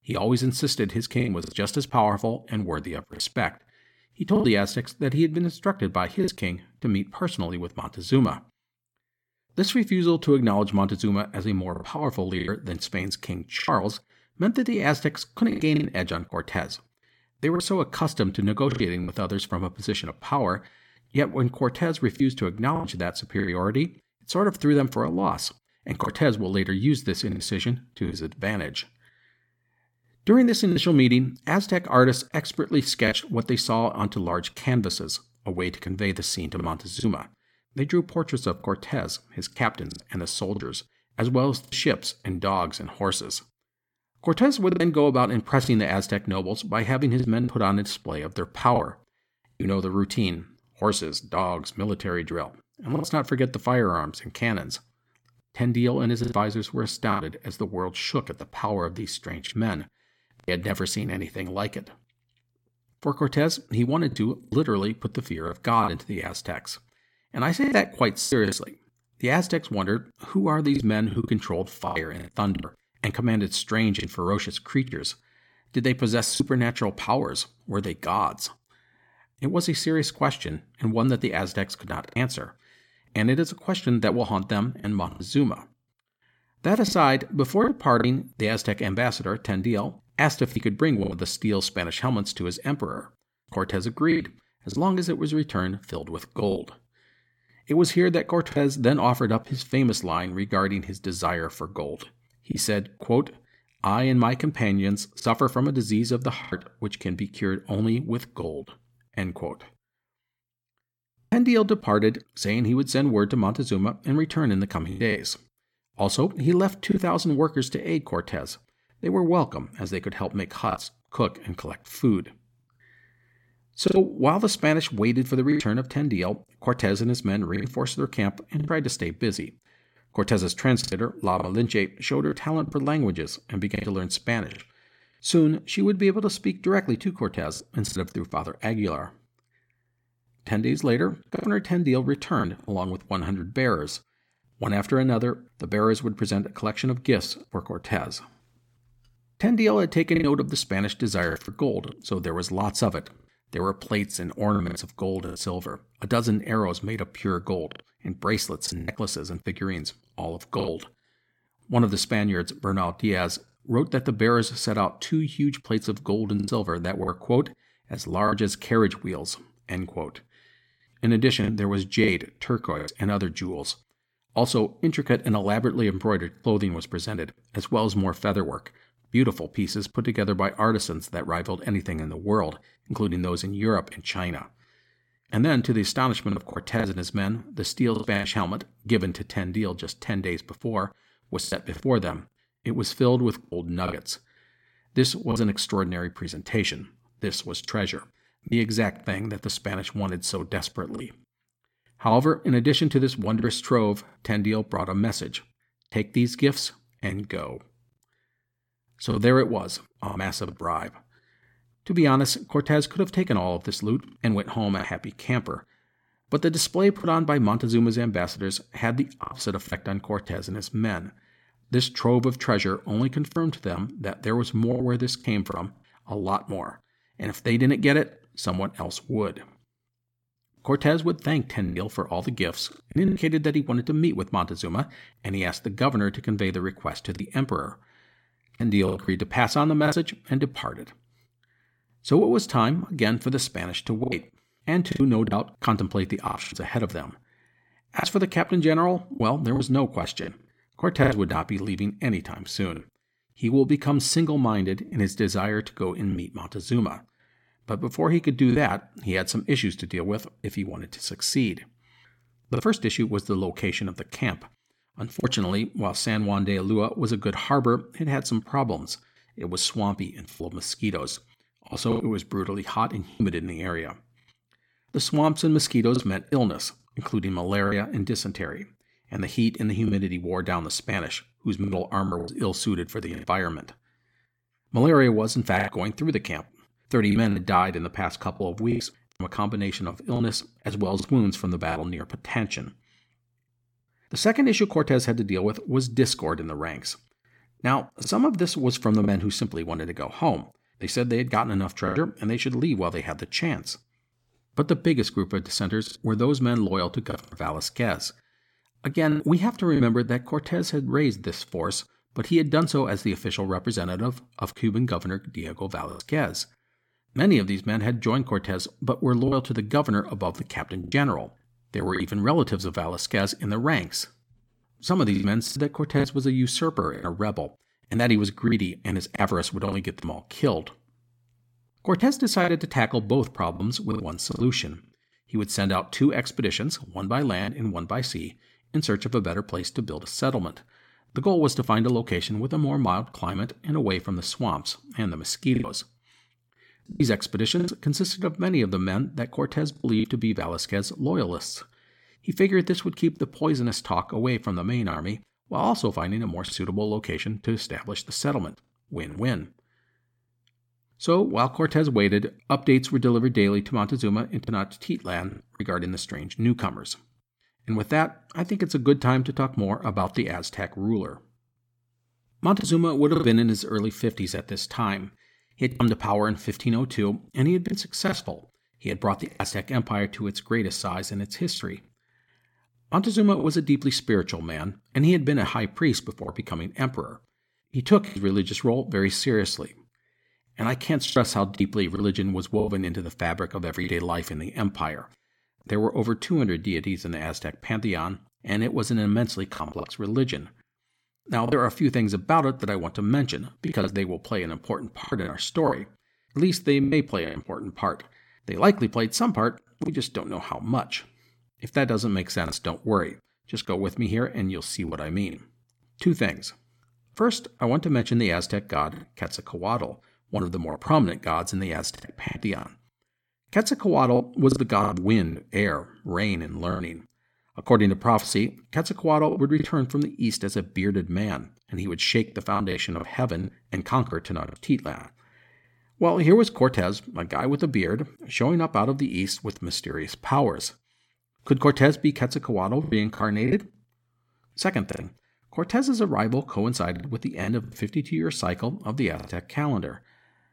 he always insisted his king was just as powerful and worthy of respect. he told the aztecs that he had been instructed by his king to meet personally with montezuma. This refusal to acknowledge Montezuma as a more powerful leader than Spain's King Charles meant that the Aztecs couldn't gain an edge on Cortes. They were so accustomed to negotiating with others from a position of power, yet when Cortes refused to acknowledge that superiority, it sort of threw them for a loss, and Cortes will later use this indecision to his advantage. During this initial meeting, Aztec artists expertly sketched what they saw onto large canvases, a way to convey the scene to Montezuma. They drew portraits of Cortes, his captains, and the soldiers, as well as the ships and dogs and horses. Cortes would then go about impressing the Aztec nobles by having his men put on display of their power. You know the routine. Horses, dogs, military drill. And let's not forget the firearms and cannons. Tendil and his advisors were astounded as the world shook at the power of these strange men. They had never seen anything like it. For Cortes, he wanted to literally put the fear of God into the Aztecs. And I say that quite seriously. The Aztecs wondered who are these men who controlled fire and thunder, and commanded strange and ferocious creatures? Did they possess supernatural powers? Were they gods? It was a serious question, and one that the Aztecs could not answer. And it is a question that will haunt them and Montezuma. That aside, before departing, the Aztec ambassador, Tendil, asked if he could bring one of the steel Spanish helmets to his emperor. Cortes agreed, as long as it was returned filled with gold. It was here that Cortes then offered up his famous line regarding his desire for gold. He said, quote, I and my companions suffer from a disease of the heart which can be cured only with gold. End quote. Tendil departed, saying he would send word to Montezuma and return in the coming days. Also, he left two thousand workers to aid Cortes. They were welcome, as they could help make huts, cook, and collect food. So while the Spanish waited for the return of Tendil, Cortez and his men reinforced their camp and tried to stay busy. Cortez's translator, La Malinche, showed her talent for languages and began to learn Spanish. Soon she would be able to speak directly to Cortez instead of through Father Aguilar. Ten days later, Governor Tendil returned along with one hundred bearers. One after another, the bearers would present a collection of gifts for Cortez. Tendil had taken note of the Spanish desire for gold, so there was lots of it. There were plates and ornaments of gold and silver, a dozen arrows made of pure gold, and bracelets and necklaces and figurines, all of gold. One of the Spaniards, Bernal Diaz, wrote that the bearers set out two huge plates of gold and silver that were, quote, as large as carriage wheels. End quote. In addition, there was jade, turquoise, and other jewels. Also, intricate and elaborately embroidered clothing was presented, as well as more featherwork beautiful pieces put together by artisans that rivalled anything in the world, including those in europe and china. and then, to the astonishment of cortez and his men, the steel spanish helmet, given to tendil just ten days before, was set before them. it was filled with gold nuggets. this was an extraordinary presentation. this was treasure, the exact thing that the spanish wanted so desperately. however, in addition to this wondrous trove, tendil brought a message. "take these gifts and go." So there it was, a massive bribe. To be honest, Cortez could have taken all of this loot and went home a happy camper. But the display put on by Montezuma's ambassadors had the opposite effect on Cortez and his men. This trove of treasure only confirmed to them that there was more where this came from, a lot more, and if they didn't get it, someone else would. Cortez would thank Tendil for all the gifts and indicated that he wanted to meet with Montezuma, and he asked the governor to convey the request to the emperor. Tendiel agreed to pass on the message and departed, so it was time again for the Spanish to wait and to no doubt contemplate the options ahead of them. As for the captain-general, well, there was no question; Cortez would not be leaving any time soon; He will become single-minded in his desire to go and meet Montezuma, but before he could do that, he had some issues to deal with if he wanted to succeed. The first issue was the location of the camp. Unfortunately, while San Juan de Alua was a good harbor, it had some problems. It was swampy and full of mosquitoes. Also, it was brutally hot and humid in the area. The swamps and mosquitoes meant illness, including malaria and dysentery, and the heat and the humidity wore down the Spanish, whose metal armor was ill suited for the environment. Malaria was, in fact, going through the camp. Thirty men had died in the past couple of weeks from a combination of illness as well as wounds from the battle near Potanchen. The second issue Cortes had to deal with was discord in the ranks. Now, some of this was from the men who simply wanted to go home. They said they had gotten enough treasure and they should leave while they had the chance. But the biggest group of dissenters were those men loyal to Governor Velasquez. Again, we have to remember that Cortes had raised this force, but he had done so as the official representative of Cuban Governor Diego Velasquez. Many of these men had joined Cortes, but were loyal to the governor above the Captain General. There were even relatives of Velasquez in the ranks. Some of these men said that Cortez was a usurper and a rebel, and that he was greedy and his avarice would only get them all killed. Cortez decided to tackle both problems with one solution. He would send out two expeditions, one by land and one by sea, in search of a better place to build a settlement. The goal was to find a location with a more mild climate and away from the swamps and the mosquitoes. These expeditions consisted of many of the men that Cortes believed to be Velasquez's loyalists. He figured this would keep the poisonous talk away from the main army, while also finding a more suitable location to establish the settlement. Win win. So, while Cortez waited, updates were delivered daily to Montezuma in Tenochtitlan regarding the strange newcomers. And with that, I think it's a good time to talk more about the Aztec ruler. Montezuma would have been in his early 50s at this time. He had come to power in 1502, and he had been successful. He had brought the Aztec Empire to its greatest size in its history. Montezuma was a deeply spiritual man, and he had been a high priest before becoming emperor. He took his religious role very seriously. And I can't stress how deeply religion was woven into the fabric of everyday life in the empire. There were over 200 deities in the Aztec pantheon, and it was an immensely complex religion. Now, there are a few things about it that I want to mention, because they will play an important part in our story. At least, they may play an important part. They likely played some part, we just don't know how much. If that doesn't make sense, don't worry. Just go with me here, and you'll see what I mean. Two things. First, I want to mention the Aztec god Quetzalcoatl, one of the more prominent gods in the Aztec pantheon. Quetzalcoatl was the god of wind, air, rain, and learning. According to prophecy, Quetzalcoatl would return from the East as a bearded man, and he would shake the foundation of heaven and conquer Tenochtitlan. Well, here was Cortes, a guy with a beard, showing up out of the East with mysterious powers. Could Cortes be Quetzalcoatl reincarnated? Second thing, Cortes' arrival coincided with the end of the 52 year cycle of the Aztec calendar.